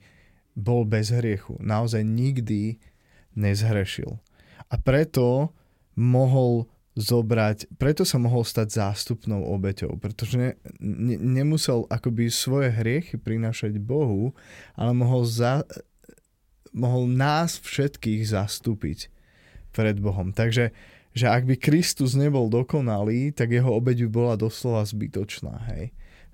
bol bez hriechu. Naozaj nikdy nezhrešil. A preto mohol zobrať, preto sa mohol stať zástupnou obeťou, pretože ne, ne, nemusel akoby svoje hriechy prinášať Bohu, ale mohol za, mohol nás všetkých zastúpiť pred Bohom. Takže že ak by Kristus nebol dokonalý, tak jeho obeťu by bola doslova zbytočná, hej.